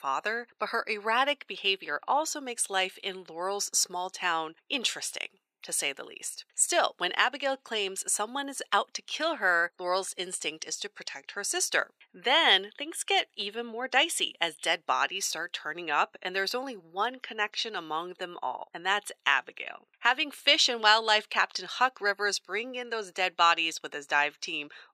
but her erratic behavior also makes life in Laurel's small town interesting, to say the least. Still, when Abigail claims someone is out to kill her, Laurel's instinct is to protect her sister. Then, things get even more dicey as dead bodies start turning up and there's only one connection among them all, and that's Abigail. Having fish and wildlife captain Huck Rivers bring in those dead bodies with his dive team